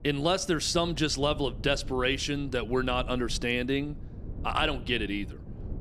I, unless there's some just level of desperation that we're not understanding, I, I don't get it either